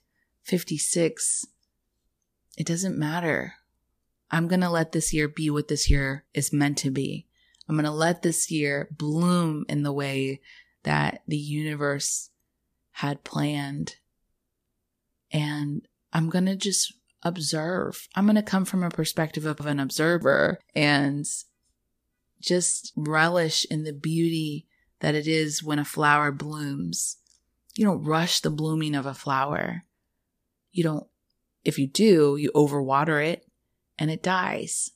56 it doesn't matter i'm going to let this year be what this year is meant to be i'm going to let this year bloom in the way that the universe had planned and i'm going to just observe i'm going to come from a perspective of an observer and just relish in the beauty that it is when a flower blooms. You don't rush the blooming of a flower. You don't, if you do, you overwater it and it dies.